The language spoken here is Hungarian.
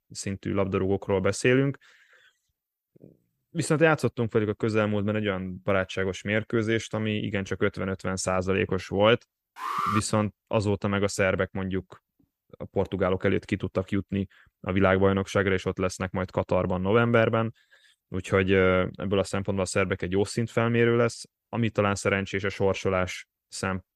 szintű labdarúgókról beszélünk. Viszont játszottunk velük a közelmúltban egy olyan barátságos mérkőzést, ami igencsak 50-50 százalékos volt, viszont azóta meg a szerbek mondjuk a portugálok előtt ki tudtak jutni a világbajnokságra, és ott lesznek majd Katarban novemberben, úgyhogy ebből a szempontból a szerbek egy jó szint felmérő lesz, ami talán szerencsés a sorsolás,